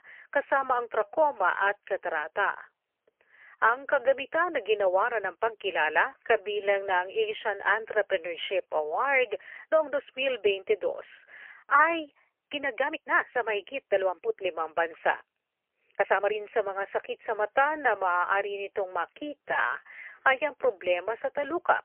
kasama ang trachoma at katarata. Ang kagamitan na ginawara ng pagkilala kabilang na ang Asian Entrepreneurship Award noong 2022 ay ginagamit na sa mahigit 25 bansa. Kasama rin sa mga sakit sa mata na maaari nitong makita ay ang problema sa